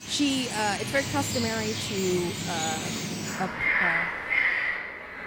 she uh it's very customary to oh. um, up